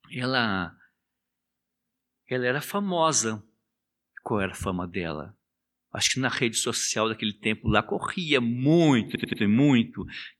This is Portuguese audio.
ela, ela era famosa. Qual era a fama dela? Acho que na rede social daquele tempo lá corria muito e muito